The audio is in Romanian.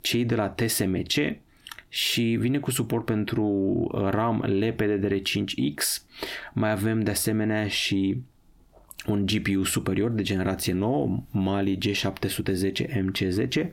cei de la TSMC și vine cu suport pentru RAM LPDDR5X. Mai avem de asemenea și un GPU superior de generație nouă, Mali G710 MC10.